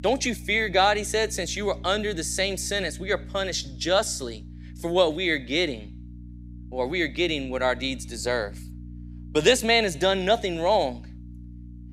Don't you fear God, he said, since you are under the same sentence, we are punished justly for what we are getting, or we are getting what our deeds deserve. But this man has done nothing wrong.